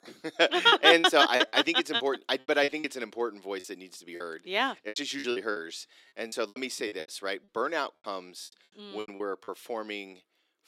and so I, I think it's important I, but i think it's an important voice that needs to be heard yeah it's just usually hers and so let me say this right burnout comes mm. when we're performing